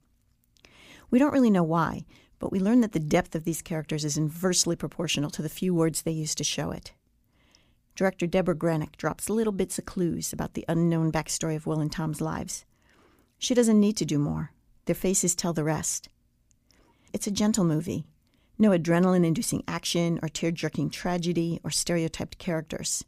We don't really know why, but we learn that the depth of these characters is inversely proportional to the few words they use to show it. Director Deborah Granick drops little bits of clues about the unknown backstory of Will and Tom's lives. She doesn't need to do more their faces tell the rest it's a gentle movie no adrenaline inducing action or tear jerking tragedy or stereotyped characters